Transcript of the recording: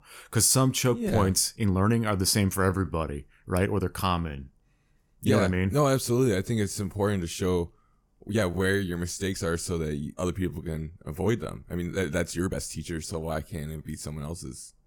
some choke yeah. points in learning are the same for everybody, right? Or they're common. You yeah. know what I mean? No, absolutely. I think it's important to show. Yeah, where your mistakes are so that you, other people can avoid them. I mean, th- that's your best teacher. So why can't it be someone else's